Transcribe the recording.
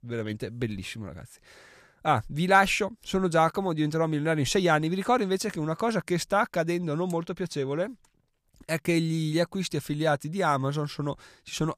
veramente bellissimo ragazzi Ah, vi lascio, sono Giacomo, diventerò milionario in 6 anni, vi ricordo invece che una cosa che sta accadendo non molto piacevole è che gli, gli acquisti affiliati di Amazon si sono, sono